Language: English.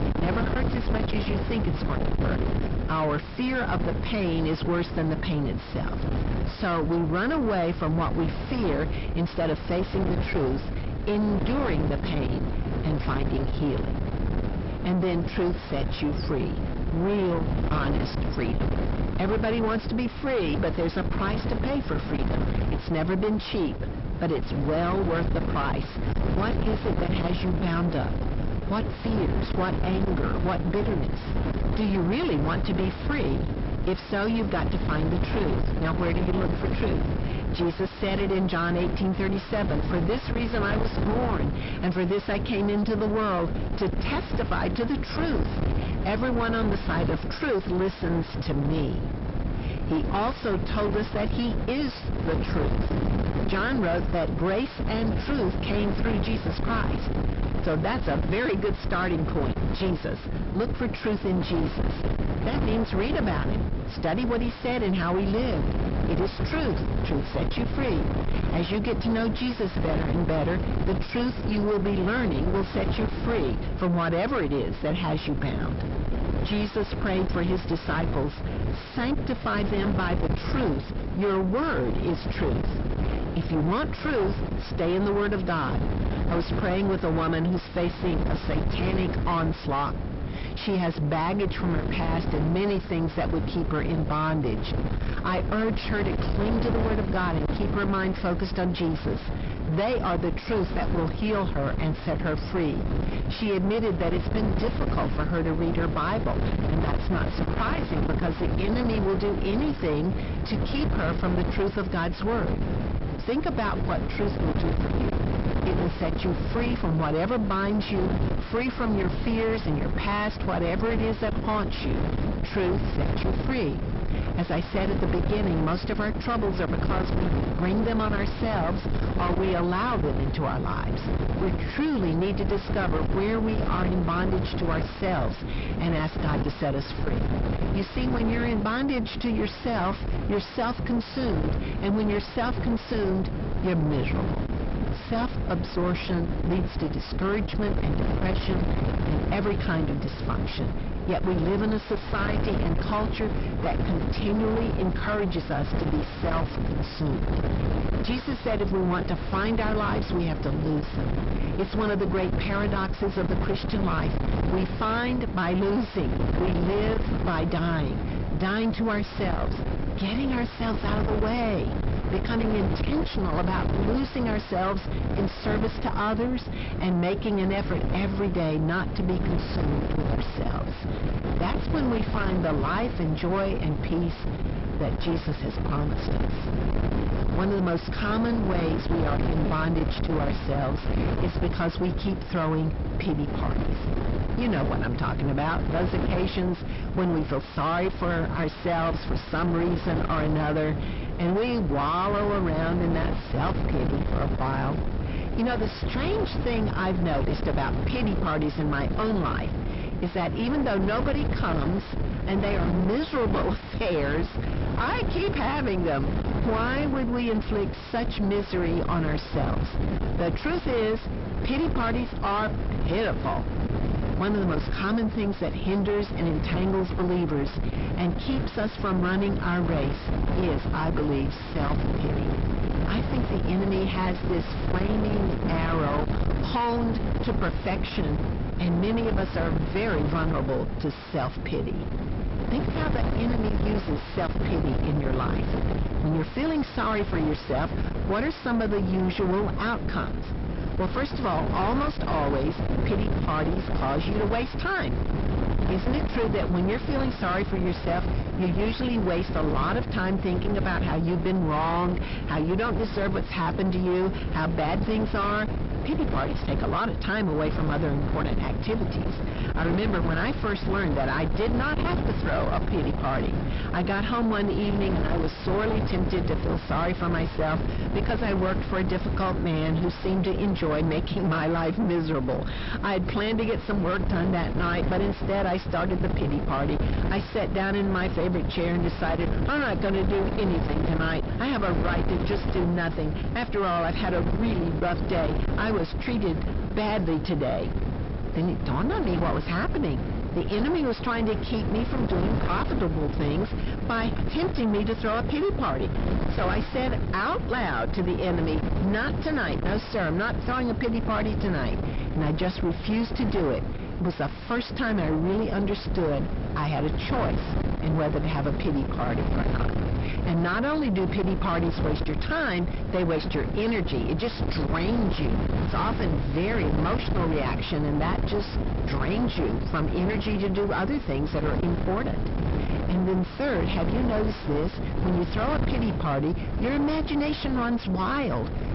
it never hurts as much as you think it's going to hurt. Our fear of the pain is worse than the pain itself. So we run away from what we fear instead of facing the truth, enduring the pain, and finding healing. And then truth sets you free real, honest freedom. Everybody wants to be free, but there's a price to pay for freedom. It's never been cheap, but it's well worth the price. What is it that has you bound up? What fears? What anger? What bitterness? Do you really want to be free? If so, you've got to find the truth. Now where do you look for truth? Jesus said it in John 18:37, "For this reason I was born, and for this I came into the world, to testify to the truth. Everyone on the side of truth listens to me." He also told us that he is the truth. John wrote that grace and truth came through Jesus Christ. So that's a very good starting point. Jesus. Look for truth in Jesus. That means read about him. Study what he said and how he lived. It is truth. Truth sets you free. As you get to know Jesus better and better, the truth you will be learning will set you free from whatever it is that has you bound. Jesus prayed for his disciples Sanctify them by the truth. Your word is truth. If you want truth, stay in the word of God. I was praying with a woman who is facing a satanic onslaught. She has baggage from her past and many things that would keep her in bondage. I urged her to cling to the Word of God and keep her mind focused on Jesus. They are the truth that will heal her and set her free. She admitted that it's been difficult for her to read her Bible, and that's not surprising because the enemy will do anything to keep her from the truth of God's Word. Think about what truth will do for you. It will set you free from whatever binds you, free from your fears and your past, whatever it is that haunts you. Truth sets you free. As I said at the beginning, most of our troubles are because we bring them on ourselves or we allow them into our lives. We truly need to discover where we are in bondage to ourselves and ask God to set us free. You see, when you're in bondage to yourself, you're self consumed, and when you're self consumed, you're miserable. Self absorption leads to discouragement and depression and every kind of dysfunction. Yet we live in a society and culture that continually encourages us to be self consumed. Jesus said if we want to find our lives, we have to lose them. It's one of the great paradoxes of the Christian life. We find by losing, we live by dying, dying to ourselves. Getting ourselves out of the way, becoming intentional about losing ourselves in service to others, and making an effort every day not to be consumed with ourselves. That's when we find the life and joy and peace that Jesus has promised us. One of the most common ways we are in bondage to ourselves is because we keep throwing pity parties. You know what I'm talking about. Those occasions when we feel sorry for ourselves for some reason or another, and we wallow around in that self pity for a while. You know, the strange thing I've noticed about pity parties in my own life is that even though nobody comes and they are miserable affairs, I keep having them. Why would we inflict such misery on ourselves? The truth is, pity parties are pitiful. One of the most common things that hinders and entangles believers and keeps us from running our race is, I believe, self pity. I think the enemy has this flaming arrow honed to perfection, and many of us are very vulnerable to self pity. Think of how the enemy uses self pity in your life. When you're feeling sorry for yourself, what are some of the usual outcomes? Well, first of all, almost always, Pity parties cause you to waste time. Isn't it true that when you're feeling sorry for yourself, you usually waste a lot of time thinking about how you've been wronged, how you don't deserve what's happened to you, how bad things are? Pity parties take a lot of time away from other important activities. I remember when I first learned that I did not have to throw a pity party. I got home one evening and I was sorely tempted to feel sorry for myself because I worked for a difficult man who seemed to enjoy making my life miserable. I had planned to get some work done that night, but instead I started the pity party. I sat down in my favorite chair and decided, "I'm not going to do anything tonight. I have a right to just do nothing. After all, I've had a really rough day." I was treated badly today. Then it dawned on me what was happening. The enemy was trying to keep me from doing profitable things by tempting me to throw a pity party. So I said out loud to the enemy, Not tonight. No, sir, I'm not throwing a pity party tonight. And I just refused to do it. It was the first time I really understood I had a choice in whether to have a pity party or not. And not only do pity parties waste your time, they waste your energy. It just drains you. It's often very emotional reaction and that just drains you from energy to do other things that are important. And then third, have you noticed this when you throw a pity party, your imagination runs wild.